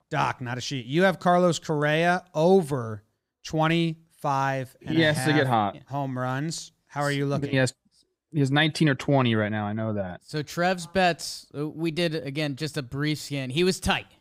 Doc, not a sheet. You have Carlos Correa over twenty five. Yes, to get hot home runs. How are you looking? Yes, he, he has nineteen or twenty right now. I know that. So Trev's bets, we did again, just a brief scan. He was tight.